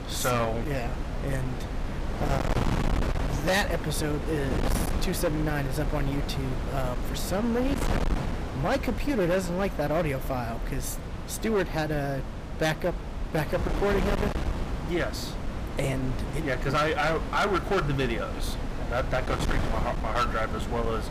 so yeah and um that episode is two seventy nine is up on YouTube. Um, For some reason, my computer doesn't like that audio file. Cause Stewart had a backup backup recording of it. Yes. And it... yeah, cause I, I I record the videos. Yeah, that that goes straight to my heart, my hard drive as well as